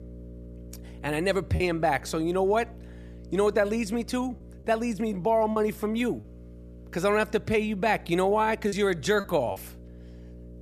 And I never pay him back. So, you know what? You know what that leads me to? That leads me to borrow money from you. Because I don't have to pay you back. You know why? Because you're a jerk off.